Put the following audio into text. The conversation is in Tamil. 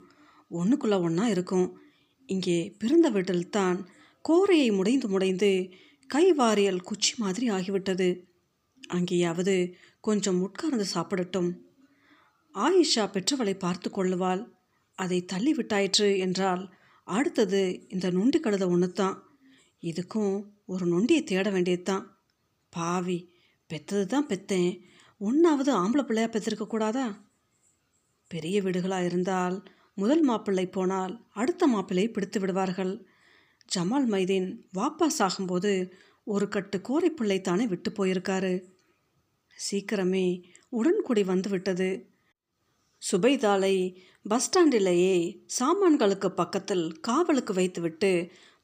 ஒன்றுக்குள்ளே ஒன்றா இருக்கும் இங்கே பிறந்த வீட்டில்தான் கோரையை முடைந்து முடைந்து கை வாரியல் குச்சி மாதிரி ஆகிவிட்டது அங்கேயாவது கொஞ்சம் உட்கார்ந்து சாப்பிடட்டும் ஆயிஷா பெற்றவளை பார்த்து கொள்ளுவாள் அதை தள்ளிவிட்டாயிற்று என்றால் அடுத்தது இந்த நொண்டி கழுத ஒன்று இதுக்கும் ஒரு நொண்டியை தேட வேண்டியதுதான் பாவி பெத்தது தான் பெத்தேன் ஒன்றாவது ஆம்பளை பிள்ளையாக பெத்திருக்கக்கூடாதா பெரிய வீடுகளாக இருந்தால் முதல் மாப்பிள்ளை போனால் அடுத்த மாப்பிள்ளை பிடித்து விடுவார்கள் ஜமால் மைதீன் வாப்பாஸ் ஆகும்போது ஒரு கட்டு கோரை பிள்ளை தானே விட்டு போயிருக்காரு சீக்கிரமே உடன்குடி வந்து விட்டது சுபைதாலை பஸ் ஸ்டாண்டிலேயே சாமான்களுக்கு பக்கத்தில் காவலுக்கு வைத்துவிட்டு